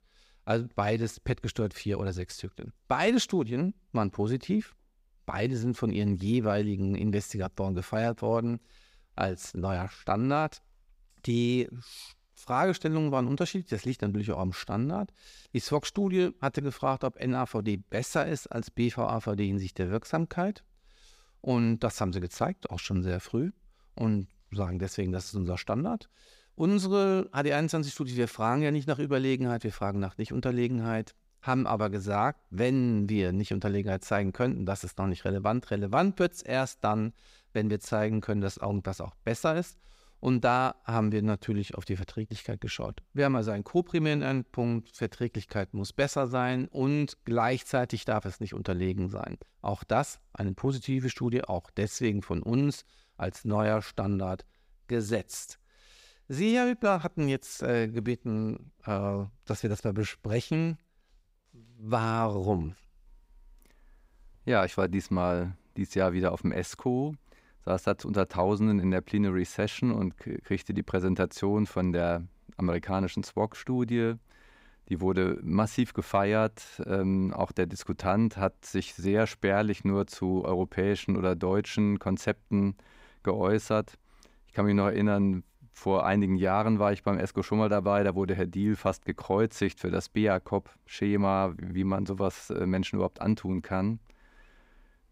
Also beides PET-gesteuert vier oder sechs Zyklen. Beide Studien waren positiv. Beide sind von ihren jeweiligen Investigatoren gefeiert worden als neuer Standard, die Fragestellungen waren unterschiedlich, das liegt natürlich auch am Standard. Die SOC-Studie hatte gefragt, ob NAVD besser ist als BVAVD in Sicht der Wirksamkeit. Und das haben sie gezeigt, auch schon sehr früh. Und sagen deswegen, das ist unser Standard. Unsere HD21-Studie, wir fragen ja nicht nach Überlegenheit, wir fragen nach Nichtunterlegenheit, Haben aber gesagt, wenn wir Nicht-Unterlegenheit zeigen könnten, das ist noch nicht relevant. Relevant wird es erst dann, wenn wir zeigen können, dass irgendwas auch besser ist. Und da haben wir natürlich auf die Verträglichkeit geschaut. Wir haben also einen co endpunkt Verträglichkeit muss besser sein und gleichzeitig darf es nicht unterlegen sein. Auch das eine positive Studie, auch deswegen von uns als neuer Standard gesetzt. Sie, Herr Hübler, hatten jetzt äh, gebeten, äh, dass wir das mal besprechen. Warum? Ja, ich war diesmal, dieses Jahr wieder auf dem ESCO. Da hat unter Tausenden in der Plenary Session und kriegte die Präsentation von der amerikanischen Swog-Studie. Die wurde massiv gefeiert. Ähm, auch der Diskutant hat sich sehr spärlich nur zu europäischen oder deutschen Konzepten geäußert. Ich kann mich noch erinnern: Vor einigen Jahren war ich beim ESCO schon mal dabei. Da wurde Herr Deal fast gekreuzigt für das BACOP schema wie man sowas Menschen überhaupt antun kann.